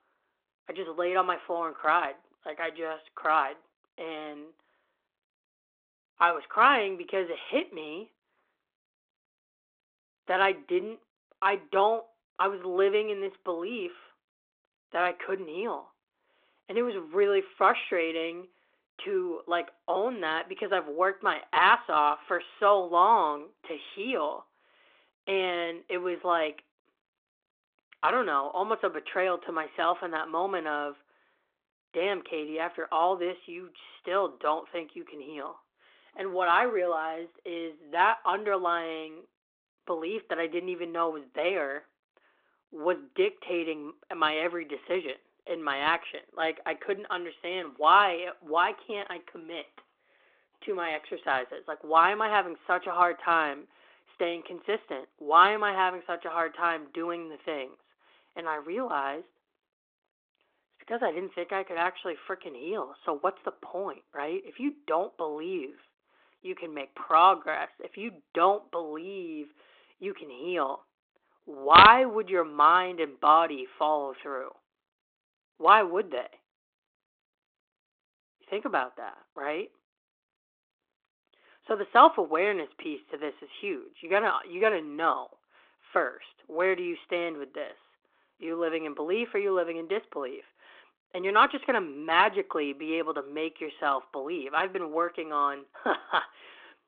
I just laid on my floor and cried. Like I just cried. And I was crying because it hit me that I didn't, I don't. I was living in this belief that I couldn't heal. And it was really frustrating to like own that because I've worked my ass off for so long to heal. And it was like I don't know, almost a betrayal to myself in that moment of damn Katie, after all this you still don't think you can heal. And what I realized is that underlying belief that I didn't even know was there. Was dictating my every decision in my action. Like, I couldn't understand why, why can't I commit to my exercises? Like, why am I having such a hard time staying consistent? Why am I having such a hard time doing the things? And I realized it's because I didn't think I could actually freaking heal. So, what's the point, right? If you don't believe you can make progress, if you don't believe you can heal, why would your mind and body follow through why would they think about that right so the self awareness piece to this is huge you got to you got to know first where do you stand with this are you living in belief or are you living in disbelief and you're not just going to magically be able to make yourself believe i've been working on